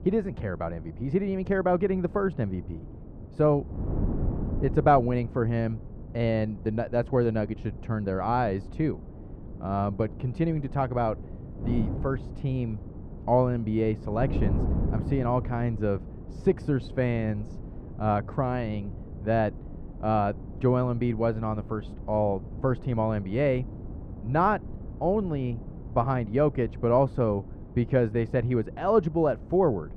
He doesn't care about MVPs, he didn't even care about getting the first MVP. So, it's about winning for him, and the, that's where the Nuggets should turn their eyes too. Uh, but continuing to talk about the first team All NBA selections, I'm seeing all kinds of Sixers fans uh, crying that uh, Joel Embiid wasn't on the first All First Team All NBA, not only behind Jokic, but also because they said he was eligible at forward.